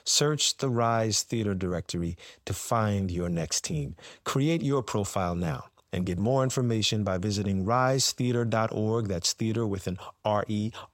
search the Rise Theater directory to find your next team. Create your profile now and get more information by visiting risetheater.org, that's theater with an R E